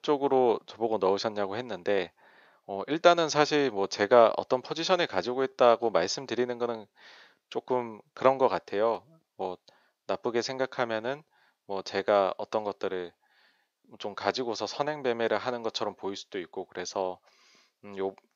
저보고 넣으셨냐고 했는데 어 일단은 사실 뭐 제가 어떤 포지션을 가지고 있다고 말씀드리는 것은 조금 그런 것 같아요. 뭐 나쁘게 생각하면은 뭐 제가 어떤 것들을 좀 가지고서 선행배매를 하는 것처럼 보일 수도 있고 그래서 음요